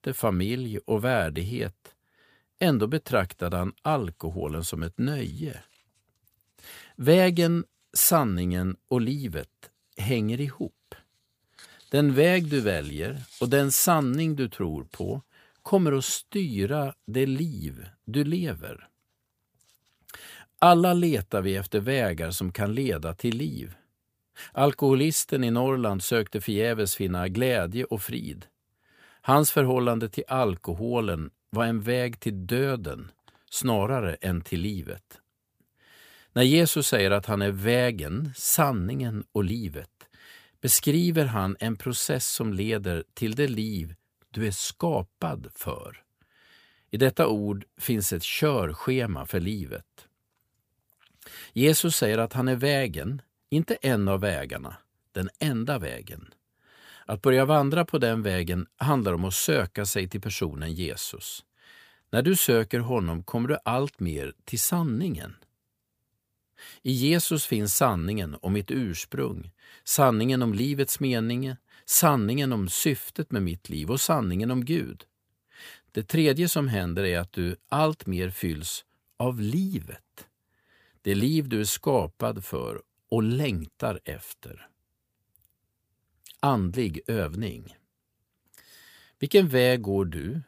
familj och värdighet. Ändå betraktade han alkoholen som ett nöje. Vägen, sanningen och livet hänger ihop. Den väg du väljer och den sanning du tror på kommer att styra det liv du lever. Alla letar vi efter vägar som kan leda till liv. Alkoholisten i Norrland sökte förgäves finna glädje och frid. Hans förhållande till alkoholen var en väg till döden snarare än till livet. När Jesus säger att han är vägen, sanningen och livet beskriver han en process som leder till det liv du är skapad för. I detta ord finns ett körschema för livet. Jesus säger att han är vägen, inte en av vägarna, den enda vägen. Att börja vandra på den vägen handlar om att söka sig till personen Jesus. När du söker honom kommer du alltmer till sanningen. I Jesus finns sanningen om mitt ursprung, sanningen om livets mening, sanningen om syftet med mitt liv och sanningen om Gud. Det tredje som händer är att du allt mer fylls av livet, det liv du är skapad för och längtar efter. Andlig övning. Vilken väg går du